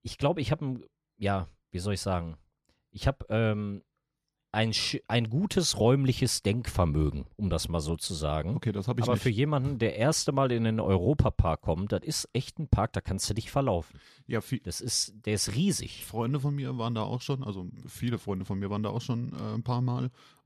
ich glaube, ich habe, ja, wie soll ich sagen? Ich habe, ähm. Ein, ein gutes räumliches Denkvermögen, um das mal so zu sagen. Okay, das habe ich Aber nicht. für jemanden, der erste Mal in den Europa Park kommt, das ist echt ein Park. Da kannst du dich verlaufen. Ja, viel das ist, der ist riesig. Freunde von mir waren da auch schon, also viele Freunde von mir waren da auch schon äh, ein paar Mal